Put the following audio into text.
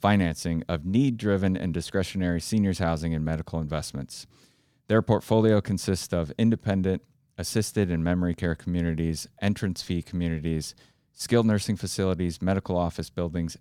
Financing of need driven and discretionary seniors' housing and medical investments. Their portfolio consists of independent, assisted, and memory care communities, entrance fee communities, skilled nursing facilities, medical office buildings,